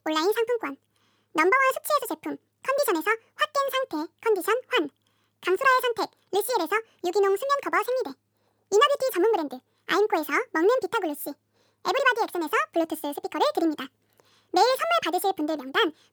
온라인 상품권, 넘버원 숙취해소 제품 컨디션에서 확깬 상태 컨디션 환강수라의 선택 르시엘에서 유기농 수면 커버 생리대 이너뷰티 전문 브랜드 아임코에서 먹는 비타글루시 에브리바디엑센에서 블루투스 스피커를 드립니다. 매일 선물 받으실 분들 명단